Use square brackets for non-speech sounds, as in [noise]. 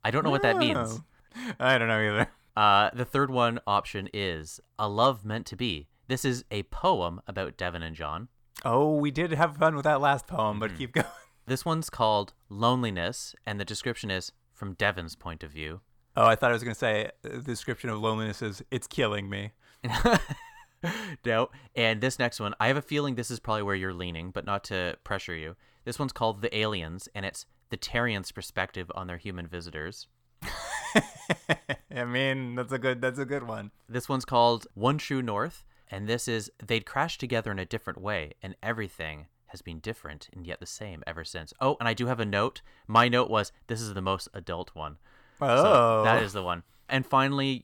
I don't know no. what that means. I don't know either. Uh, the third one option is A Love Meant to Be. This is a poem about Devin and John. Oh, we did have fun with that last poem, mm-hmm. but keep going. This one's called Loneliness. And the description is. From Devon's point of view. Oh, I thought I was gonna say the description of loneliness is it's killing me. [laughs] no, and this next one, I have a feeling this is probably where you're leaning, but not to pressure you. This one's called the Aliens, and it's the Terrians' perspective on their human visitors. [laughs] I mean, that's a good that's a good one. This one's called One True North, and this is they'd crash together in a different way, and everything. Has been different and yet the same ever since. Oh, and I do have a note. My note was: This is the most adult one. Uh Oh, that is the one. And finally,